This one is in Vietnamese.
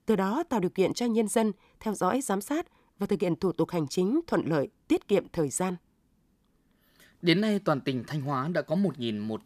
từ đó tạo điều kiện cho nhân dân theo dõi giám sát và thực hiện thủ tục hành chính thuận lợi tiết kiệm thời gian đến nay toàn tỉnh thanh hóa đã có 1.100